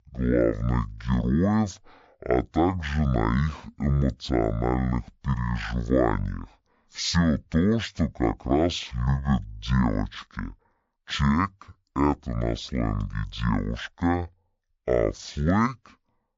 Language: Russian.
главных героев, а также на их эмоциональных переживаниях. Все то, что как раз любят девочки. Чек ⁇ это на сленге девушка, а Флэк